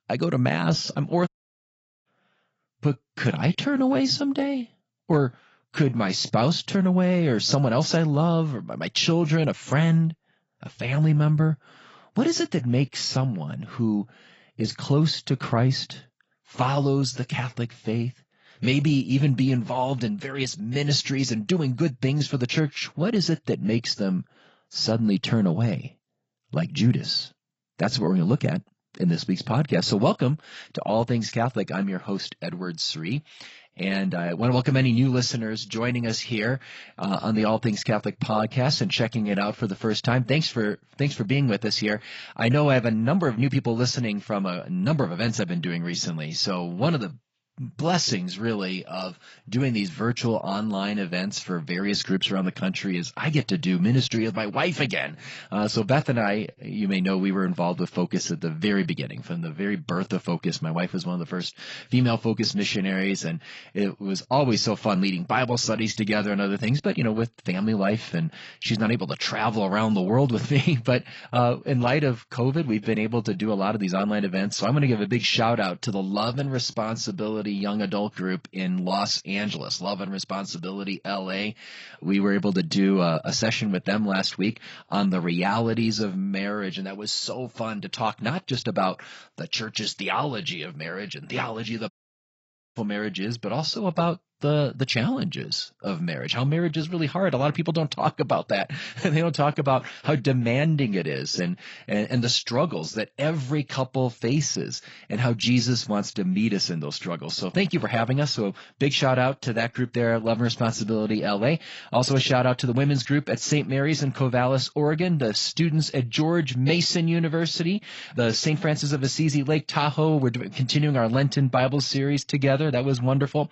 I go to Mass. I'm Orthodox. But could I turn away someday? Or could my spouse turn away, or someone else I love, or my children, a friend, a family member? What is it that makes someone who Is close to Christ, follows the Catholic faith, maybe even be involved in various ministries and doing good things for the church. What is it that makes them suddenly turn away like Judas? That's what we're going to look at in this week's podcast. So, welcome to All Things Catholic. I'm your host, Edward Sree. And I want to welcome any new listeners joining us here uh, on the All Things Catholic podcast and checking it out for the first time. Thanks for thanks for being with us here. I know I have a number of new people listening from a number of events I've been doing recently. So one of the Blessings really of doing these virtual online events for various groups around the country is I get to do ministry with my wife again. Uh, so, Beth and I, you may know, we were involved with Focus at the very beginning, from the very birth of Focus. My wife was one of the first female Focus missionaries, and it was always so fun leading Bible studies together and other things. But, you know, with family life, and she's not able to travel around the world with me. but uh, in light of COVID, we've been able to do a lot of these online events. So, I'm going to give a big shout out to the love and responsibility. Young adult group in Los Angeles, Love and Responsibility LA. We were able to do a session with them last week on the realities of marriage. And that was so fun to talk not just about the church's theology of marriage and theology of the beautiful marriage is, but also about. The, the challenges of marriage, how marriage is really hard. A lot of people don't talk about that. they don't talk about how demanding it is and, and, and the struggles that every couple faces and how Jesus wants to meet us in those struggles. So, thank you for having us. So, big shout out to that group there, Love and Responsibility LA. Also, a shout out to the women's group at St. Mary's in Covallis, Oregon, the students at George Mason University, the St. Francis of Assisi Lake Tahoe. We're continuing our Lenten Bible series together. That was wonderful.